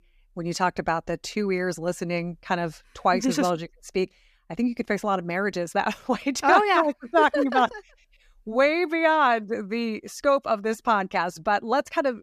When you talked about the two ears listening kind of twice as well as you can speak, I think you could face a lot of marriages that way. Too. Oh, yeah. Way beyond the scope of this podcast, but let's kind of